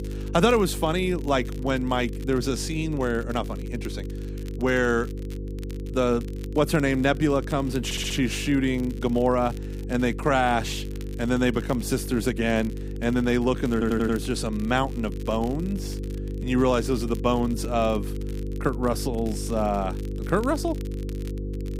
I thought it was funny, like when Mike there was a scene where or not funny, interesting, where the what's her name, Nebula comes and she's shooting Gamora and they crash and then they become sisters again, and then they look and there's just a mountain of bones and you realize those are the bones of Kurt Russell's uh, Kurt Russell?